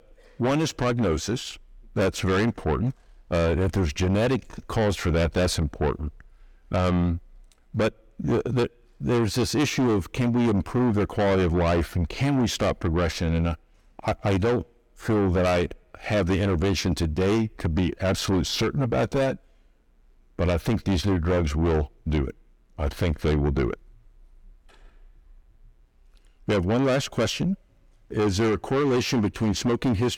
one is prognosis, that's very important. Uh, if there's genetic cause for that, that's important. Um, but th- th- there's this issue of can we improve their quality of life and can we stop progression? And I, I don't feel that I have the intervention today to be absolutely certain about that. But I think these new drugs will do it. I think they will do it. We have one last question Is there a correlation between smoking